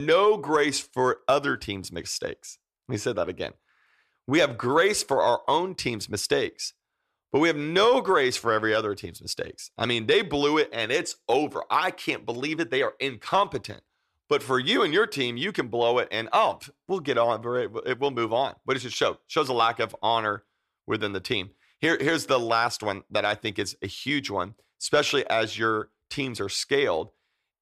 no grace for other team's mistakes. Let me say that again. We have grace for our own team's mistakes, but we have no grace for every other team's mistakes. I mean, they blew it and it's over. I can't believe it. They are incompetent. But for you and your team, you can blow it and, oh, we'll get on. We'll move on. But it just show, shows a lack of honor within the team. Here, here's the last one that I think is a huge one, especially as your teams are scaled,